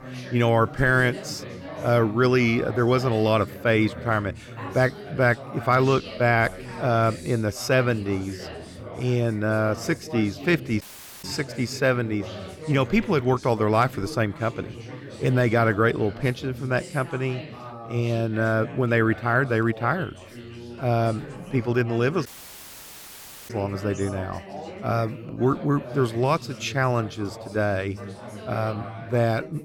You know, our parents uh, really there wasn't a lot of phased retirement back back. If I look back um, in the '70s, in uh, '60s, '50s, '60s, '70s, you know, people had worked all their life for the same company, and they got a great little pension from that company. And uh, when they retired, they retired. Um, people didn't live as long as they do now. Um, we're, we're, there's lots of challenges today. Um, that